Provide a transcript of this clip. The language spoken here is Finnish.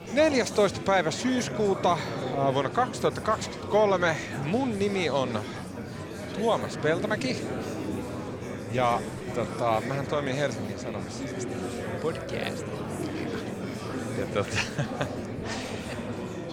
14. päivä syyskuuta vuonna 2023. Mun nimi on Tuomas Peltämäki ja tota, mähän toimin Helsingin Sanomissa siis tämmöisenä podcast-ukkelina. Ja tota,